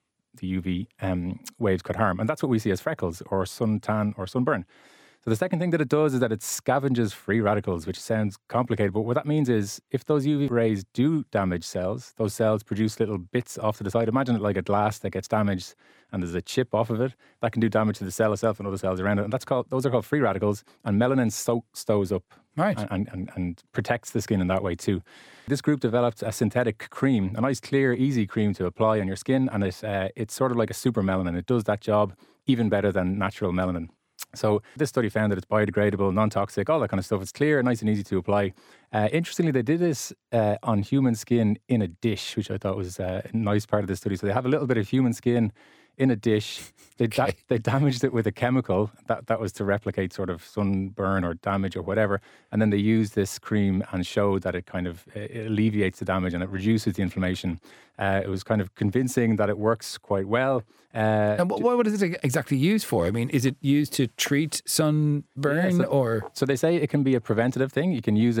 the UV um, waves could harm. And that's what we see as freckles or suntan or sunburn. The second thing that it does is that it scavenges free radicals, which sounds complicated. But what that means is if those UV rays do damage cells, those cells produce little bits off to the side. Imagine it like a glass that gets damaged and there's a chip off of it that can do damage to the cell itself and other cells around it. And that's called, those are called free radicals and melanin soaks those up right. and, and, and protects the skin in that way too. This group developed a synthetic cream, a nice, clear, easy cream to apply on your skin and it's, uh, it's sort of like a super melanin. It does that job even better than natural melanin. So this study found that it's biodegradable, non-toxic, all that kind of stuff. It's clear, nice, and easy to apply. Uh, interestingly, they did this uh, on human skin in a dish, which I thought was a nice part of the study. So they have a little bit of human skin. In a dish, they, okay. da- they damaged it with a chemical that, that was to replicate sort of sunburn or damage or whatever. And then they used this cream and showed that it kind of it alleviates the damage and it reduces the inflammation. Uh, it was kind of convincing that it works quite well. Uh, and what, what is it exactly used for? I mean, is it used to treat sunburn yeah, so, or? So they say it can be a preventative thing. You can use